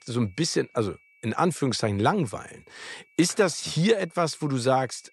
so ein bisschen, also in Anführungszeichen langweilen. Ist das hier etwas, wo du sagst,